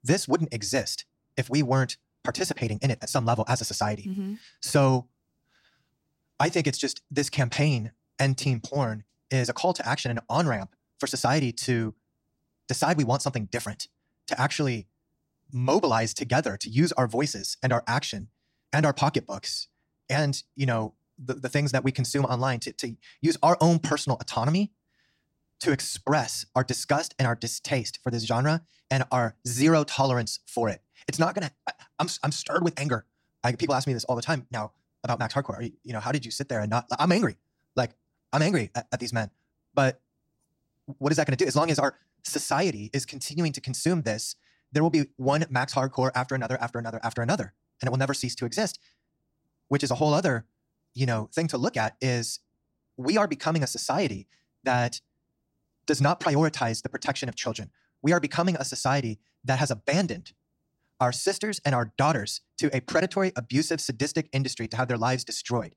this wouldn't exist if we weren't participating in it at some level as a society. Mm-hmm. So, I think it's just this campaign and Team Porn is a call to action and an on ramp. For society to decide we want something different, to actually mobilize together to use our voices and our action and our pocketbooks and, you know, the, the things that we consume online to, to use our own personal autonomy to express our disgust and our distaste for this genre and our zero tolerance for it. It's not going to I'm I'm stirred with anger. I people ask me this all the time now about Max Hardcore. Are you, you know, how did you sit there and not I'm angry. Like I'm angry at, at these men. But what is that going to do? As long as our society is continuing to consume this, there will be one Max Hardcore after another after another after another and it will never cease to exist which is a whole other you know thing to look at is we are becoming a society that does not prioritize the protection of children we are becoming a society that has abandoned our sisters and our daughters to a predatory abusive sadistic industry to have their lives destroyed